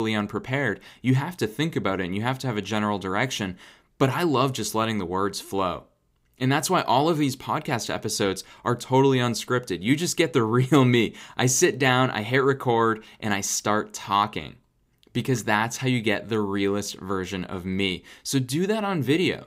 unprepared. You have to think about it and you have to have a general direction, but I love just letting the words flow. And that's why all of these podcast episodes are totally unscripted. You just get the real me. I sit down, I hit record, and I start talking because that's how you get the realest version of me. So do that on video.